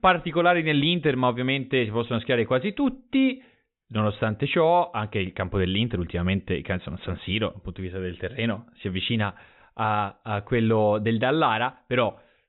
particolari nell'Inter, ma ovviamente si possono schiare quasi tutti. Nonostante ciò, anche il campo dell'Inter ultimamente, il canzone San Siro, dal punto di vista del terreno, si avvicina a, a quello del Dallara. però